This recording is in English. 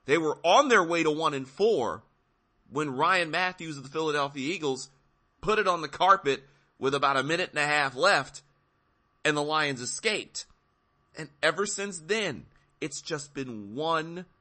they were on their way to 1 and 4 when Ryan Matthews of the Philadelphia Eagles put it on the carpet with about a minute and a half left, and the Lions escaped. And ever since then, it's just been one